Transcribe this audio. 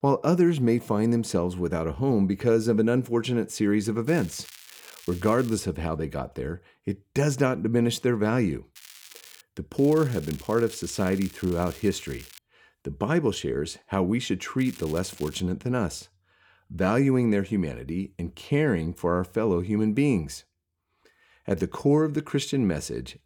others may find themselves without a home because of an unfortunate series of events. Regardless of how they got there, it does not diminish their value. The poor have been part of society throughout history. The Bible shares how we should treat the less fortunate than us, valuing their humanity and caring for our fellow human beings. At the core of the Christian message